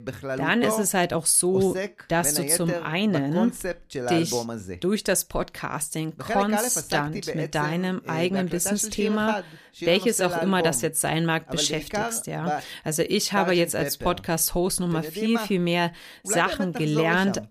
Dann ist es halt auch so, dass du zum einen dich durch das Podcasting konstant mit deinem eigenen Business-Thema, welches auch immer das jetzt sein mag, beschäftigst, ja. Also ich habe jetzt als Podcast-Host nochmal viel, viel mehr Sachen gelernt